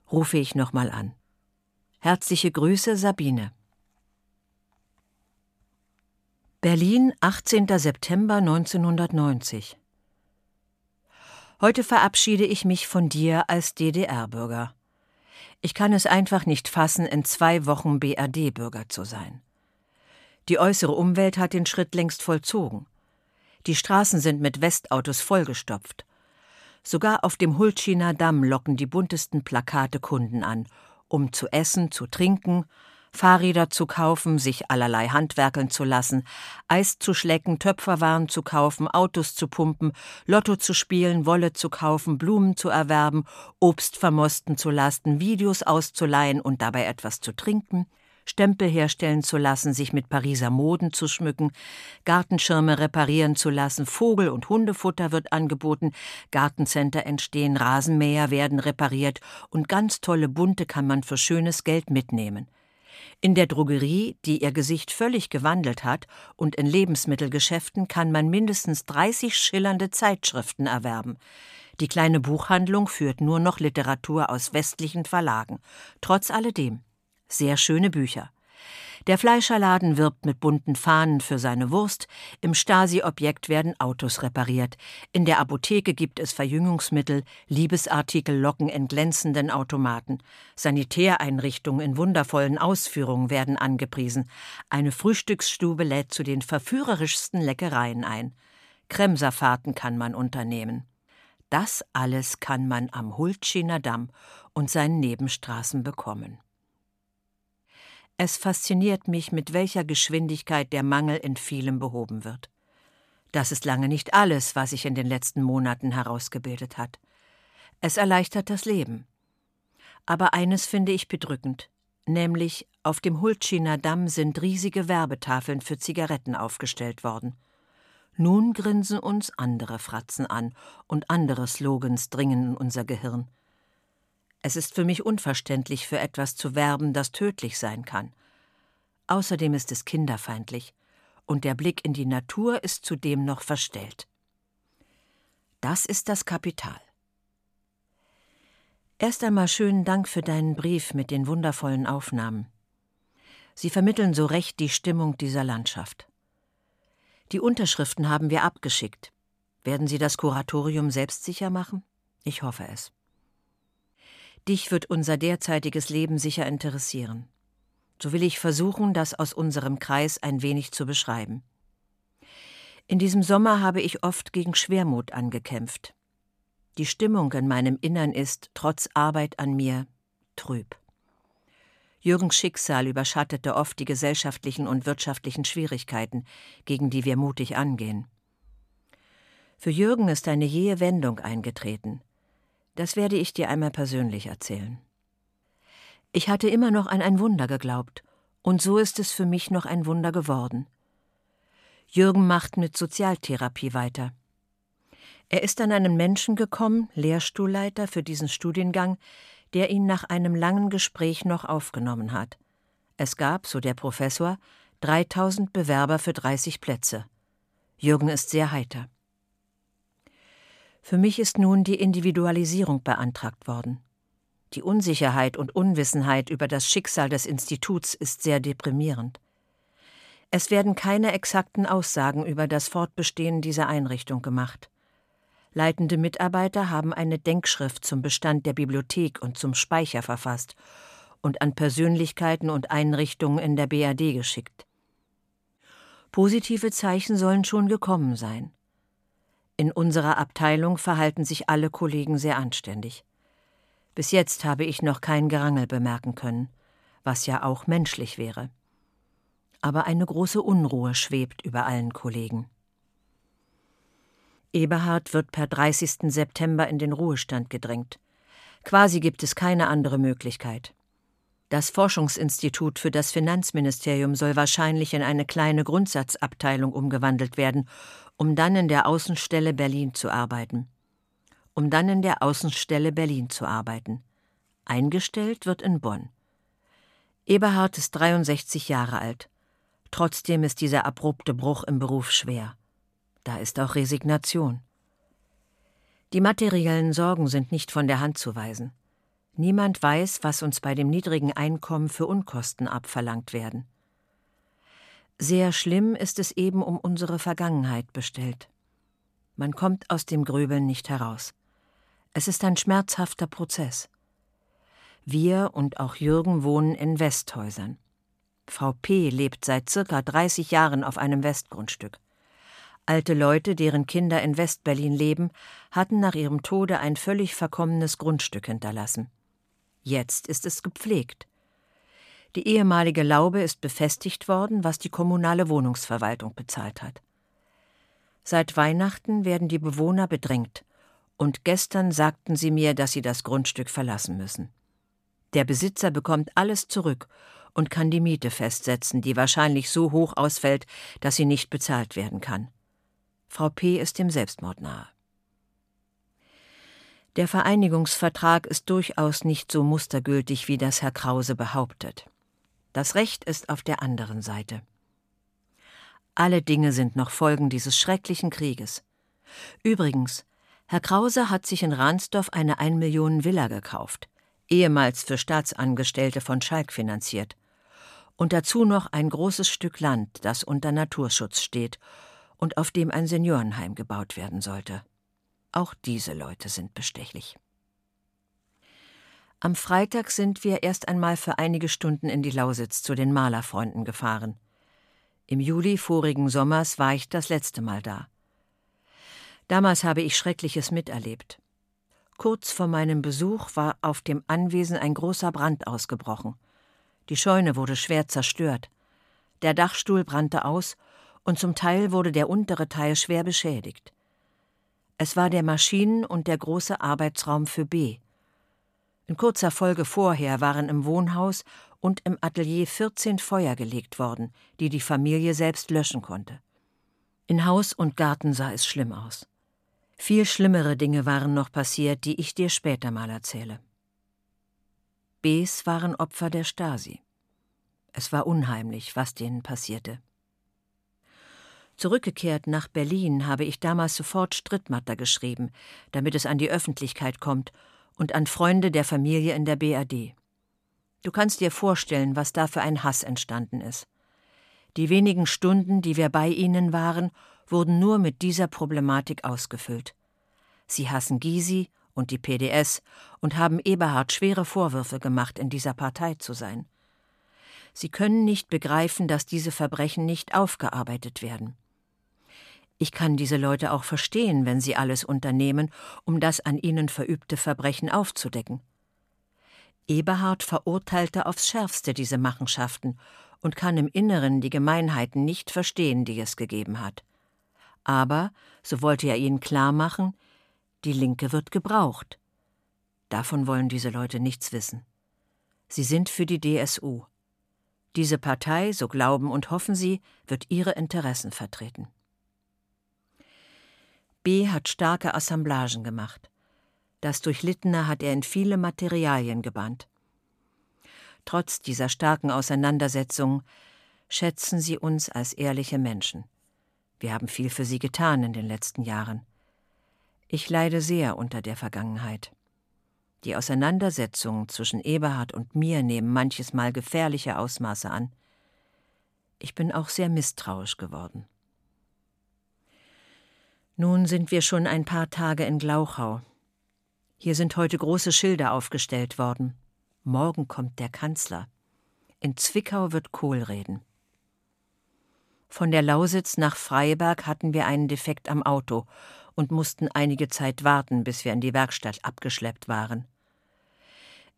rufe ich nochmal an. Herzliche Grüße, Sabine. Berlin, 18. September 1990 Heute verabschiede ich mich von dir als DDR-Bürger. Ich kann es einfach nicht fassen, in zwei Wochen BRD-Bürger zu sein. Die äußere Umwelt hat den Schritt längst vollzogen. Die Straßen sind mit Westautos vollgestopft. Sogar auf dem Hultschiner Damm locken die buntesten Plakate Kunden an, um zu essen, zu trinken. Fahrräder zu kaufen, sich allerlei Handwerkeln zu lassen, Eis zu schlecken, Töpferwaren zu kaufen, Autos zu pumpen, Lotto zu spielen, Wolle zu kaufen, Blumen zu erwerben, Obst vermosten zu lassen, Videos auszuleihen und dabei etwas zu trinken, Stempel herstellen zu lassen, sich mit Pariser Moden zu schmücken, Gartenschirme reparieren zu lassen, Vogel- und Hundefutter wird angeboten, Gartencenter entstehen, Rasenmäher werden repariert und ganz tolle Bunte kann man für schönes Geld mitnehmen. In der Drogerie, die ihr Gesicht völlig gewandelt hat, und in Lebensmittelgeschäften kann man mindestens 30 schillernde Zeitschriften erwerben. Die kleine Buchhandlung führt nur noch Literatur aus westlichen Verlagen. Trotz alledem sehr schöne Bücher. Der Fleischerladen wirbt mit bunten Fahnen für seine Wurst, im Stasi-Objekt werden Autos repariert, in der Apotheke gibt es Verjüngungsmittel, Liebesartikel locken in glänzenden Automaten, Sanitäreinrichtungen in wundervollen Ausführungen werden angepriesen. Eine Frühstücksstube lädt zu den verführerischsten Leckereien ein. Kremserfahrten kann man unternehmen. Das alles kann man am Hultschiner Damm und seinen Nebenstraßen bekommen. Es fasziniert mich, mit welcher Geschwindigkeit der Mangel in vielem behoben wird. Das ist lange nicht alles, was sich in den letzten Monaten herausgebildet hat. Es erleichtert das Leben. Aber eines finde ich bedrückend, nämlich auf dem Hultschiner Damm sind riesige Werbetafeln für Zigaretten aufgestellt worden. Nun grinsen uns andere Fratzen an, und andere Slogans dringen in unser Gehirn. Es ist für mich unverständlich, für etwas zu werben, das tödlich sein kann. Außerdem ist es kinderfeindlich, und der Blick in die Natur ist zudem noch verstellt. Das ist das Kapital. Erst einmal schönen Dank für deinen Brief mit den wundervollen Aufnahmen. Sie vermitteln so recht die Stimmung dieser Landschaft. Die Unterschriften haben wir abgeschickt. Werden Sie das Kuratorium selbst sicher machen? Ich hoffe es. Dich wird unser derzeitiges Leben sicher interessieren. So will ich versuchen, das aus unserem Kreis ein wenig zu beschreiben. In diesem Sommer habe ich oft gegen Schwermut angekämpft. Die Stimmung in meinem Innern ist, trotz Arbeit an mir, trüb. Jürgens Schicksal überschattete oft die gesellschaftlichen und wirtschaftlichen Schwierigkeiten, gegen die wir mutig angehen. Für Jürgen ist eine jähe Wendung eingetreten. Das werde ich dir einmal persönlich erzählen. Ich hatte immer noch an ein Wunder geglaubt. Und so ist es für mich noch ein Wunder geworden. Jürgen macht mit Sozialtherapie weiter. Er ist an einen Menschen gekommen, Lehrstuhlleiter für diesen Studiengang, der ihn nach einem langen Gespräch noch aufgenommen hat. Es gab, so der Professor, 3000 Bewerber für 30 Plätze. Jürgen ist sehr heiter. Für mich ist nun die Individualisierung beantragt worden. Die Unsicherheit und Unwissenheit über das Schicksal des Instituts ist sehr deprimierend. Es werden keine exakten Aussagen über das Fortbestehen dieser Einrichtung gemacht. Leitende Mitarbeiter haben eine Denkschrift zum Bestand der Bibliothek und zum Speicher verfasst und an Persönlichkeiten und Einrichtungen in der BRD geschickt. Positive Zeichen sollen schon gekommen sein. In unserer Abteilung verhalten sich alle Kollegen sehr anständig. Bis jetzt habe ich noch kein Gerangel bemerken können, was ja auch menschlich wäre. Aber eine große Unruhe schwebt über allen Kollegen. Eberhard wird per 30. September in den Ruhestand gedrängt. Quasi gibt es keine andere Möglichkeit. Das Forschungsinstitut für das Finanzministerium soll wahrscheinlich in eine kleine Grundsatzabteilung umgewandelt werden um dann in der außenstelle berlin zu arbeiten um dann in der außenstelle berlin zu arbeiten eingestellt wird in bonn eberhard ist 63 jahre alt trotzdem ist dieser abrupte bruch im beruf schwer da ist auch resignation die materiellen sorgen sind nicht von der hand zu weisen niemand weiß was uns bei dem niedrigen einkommen für unkosten abverlangt werden sehr schlimm ist es eben um unsere Vergangenheit bestellt. Man kommt aus dem Grübeln nicht heraus. Es ist ein schmerzhafter Prozess. Wir und auch Jürgen wohnen in Westhäusern. Frau P. lebt seit circa 30 Jahren auf einem Westgrundstück. Alte Leute, deren Kinder in Westberlin leben, hatten nach ihrem Tode ein völlig verkommenes Grundstück hinterlassen. Jetzt ist es gepflegt. Die ehemalige Laube ist befestigt worden, was die kommunale Wohnungsverwaltung bezahlt hat. Seit Weihnachten werden die Bewohner bedrängt und gestern sagten sie mir, dass sie das Grundstück verlassen müssen. Der Besitzer bekommt alles zurück und kann die Miete festsetzen, die wahrscheinlich so hoch ausfällt, dass sie nicht bezahlt werden kann. Frau P. ist dem Selbstmord nahe. Der Vereinigungsvertrag ist durchaus nicht so mustergültig, wie das Herr Krause behauptet. Das Recht ist auf der anderen Seite. Alle Dinge sind noch Folgen dieses schrecklichen Krieges. Übrigens, Herr Krause hat sich in Ransdorf eine 1-Millionen-Villa gekauft, ehemals für Staatsangestellte von Schalk finanziert. Und dazu noch ein großes Stück Land, das unter Naturschutz steht und auf dem ein Seniorenheim gebaut werden sollte. Auch diese Leute sind bestechlich. Am Freitag sind wir erst einmal für einige Stunden in die Lausitz zu den Malerfreunden gefahren. Im Juli vorigen Sommers war ich das letzte Mal da. Damals habe ich Schreckliches miterlebt. Kurz vor meinem Besuch war auf dem Anwesen ein großer Brand ausgebrochen. Die Scheune wurde schwer zerstört. Der Dachstuhl brannte aus, und zum Teil wurde der untere Teil schwer beschädigt. Es war der Maschinen und der große Arbeitsraum für B. In kurzer Folge vorher waren im Wohnhaus und im Atelier vierzehn Feuer gelegt worden, die die Familie selbst löschen konnte. In Haus und Garten sah es schlimm aus. Viel schlimmere Dinge waren noch passiert, die ich dir später mal erzähle. Bs waren Opfer der Stasi. Es war unheimlich, was denen passierte. Zurückgekehrt nach Berlin habe ich damals sofort Strittmatter geschrieben, damit es an die Öffentlichkeit kommt, und an Freunde der Familie in der BRD. Du kannst dir vorstellen, was da für ein Hass entstanden ist. Die wenigen Stunden, die wir bei ihnen waren, wurden nur mit dieser Problematik ausgefüllt. Sie hassen Gysi und die PDS und haben Eberhard schwere Vorwürfe gemacht, in dieser Partei zu sein. Sie können nicht begreifen, dass diese Verbrechen nicht aufgearbeitet werden. Ich kann diese Leute auch verstehen, wenn sie alles unternehmen, um das an ihnen verübte Verbrechen aufzudecken. Eberhard verurteilte aufs Schärfste diese Machenschaften und kann im Inneren die Gemeinheiten nicht verstehen, die es gegeben hat. Aber, so wollte er ihnen klarmachen, die Linke wird gebraucht. Davon wollen diese Leute nichts wissen. Sie sind für die DSU. Diese Partei, so glauben und hoffen sie, wird ihre Interessen vertreten hat starke Assemblagen gemacht. Das Durchlittene hat er in viele Materialien gebannt. Trotz dieser starken Auseinandersetzung schätzen sie uns als ehrliche Menschen. Wir haben viel für sie getan in den letzten Jahren. Ich leide sehr unter der Vergangenheit. Die Auseinandersetzungen zwischen Eberhard und mir nehmen manches Mal gefährliche Ausmaße an. Ich bin auch sehr misstrauisch geworden. Nun sind wir schon ein paar Tage in Glauchau. Hier sind heute große Schilder aufgestellt worden. Morgen kommt der Kanzler. In Zwickau wird Kohl reden. Von der Lausitz nach Freiberg hatten wir einen Defekt am Auto und mussten einige Zeit warten, bis wir in die Werkstatt abgeschleppt waren.